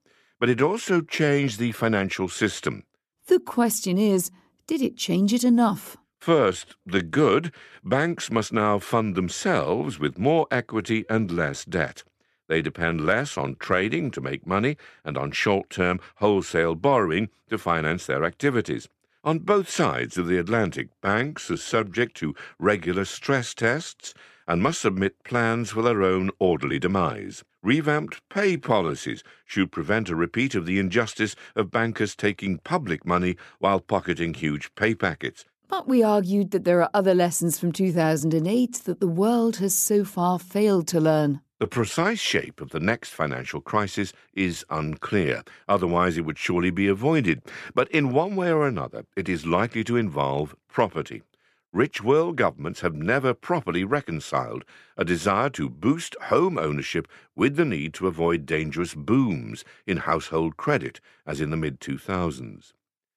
But it also changed the financial system. The question is did it change it enough? First, the good. Banks must now fund themselves with more equity and less debt. They depend less on trading to make money and on short term wholesale borrowing to finance their activities. On both sides of the Atlantic, banks are subject to regular stress tests and must submit plans for their own orderly demise. Revamped pay policies should prevent a repeat of the injustice of bankers taking public money while pocketing huge pay packets. But we argued that there are other lessons from 2008 that the world has so far failed to learn. The precise shape of the next financial crisis is unclear. Otherwise, it would surely be avoided. But in one way or another, it is likely to involve property. Rich world governments have never properly reconciled a desire to boost home ownership with the need to avoid dangerous booms in household credit, as in the mid-2000s.